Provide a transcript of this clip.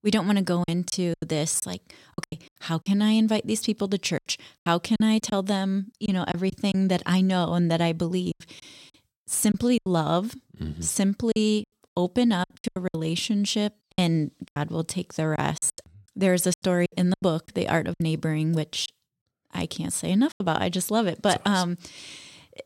we don't want to go into this like okay how can i invite these people to church how can i tell them you know everything that i know and that i believe simply love mm-hmm. simply open up to a relationship and god will take the rest. there is a story in the book the art of neighboring which i can't say enough about i just love it but um